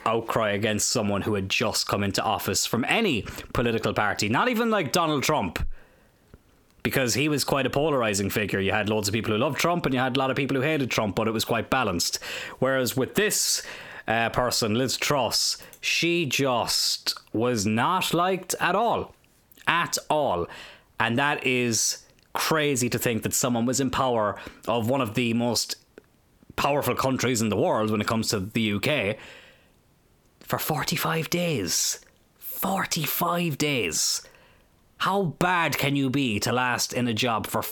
outcry against someone who had just come into office from any political party, not even like Donald Trump. Because he was quite a polarising figure. You had loads of people who loved Trump and you had a lot of people who hated Trump, but it was quite balanced. Whereas with this uh, person, Liz Truss, she just was not liked at all. At all. And that is crazy to think that someone was in power of one of the most powerful countries in the world when it comes to the UK for 45 days. 45 days how bad can you be to last in a job for